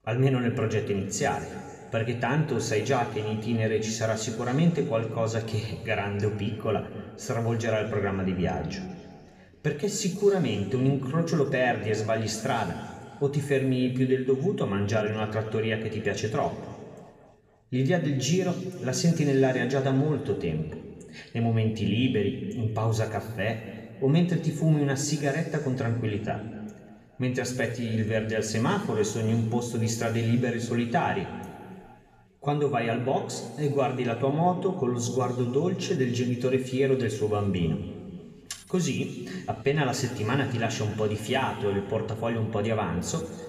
almeno nel progetto iniziale, perché tanto sai già che in itinere ci sarà sicuramente qualcosa che, grande o piccola, stravolgerà il programma di viaggio. Perché sicuramente un incrocio lo perdi e sbagli strada o ti fermi più del dovuto a mangiare in una trattoria che ti piace troppo. L'idea del giro la senti nell'aria già da molto tempo, nei momenti liberi, in pausa caffè, o mentre ti fumi una sigaretta con tranquillità, mentre aspetti il verde al semaforo e sogni un posto di strade libere e solitarie, quando vai al box e guardi la tua moto con lo sguardo dolce del genitore fiero del suo bambino. Così, appena la settimana ti lascia un po' di fiato e il portafoglio un po' di avanzo,